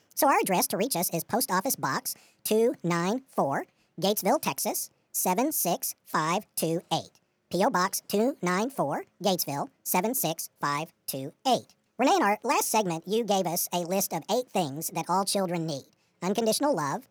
So, our address to reach us is Post Office Box 294 Gatesville, Texas 76528. P.O. Box 294 Gatesville 76528. Renee, in our last segment, you gave us a list of eight things that all children need unconditional love,